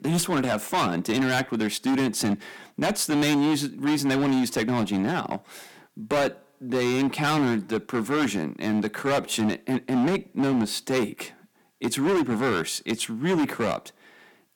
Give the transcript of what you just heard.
they just wanted to have fun, to interact with their students. And that's the main use, reason they want to use technology now. But they encountered the perversion and the corruption. And, and, and make no mistake, it's really perverse, it's really corrupt.